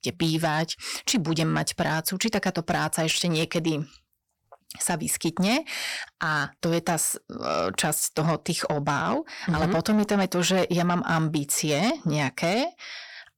bývať, či budem mať prácu, či takáto práca ešte niekedy sa vyskytne a to je tá časť toho tých obáv, mm-hmm. ale potom je tam aj to, že ja mám ambície nejaké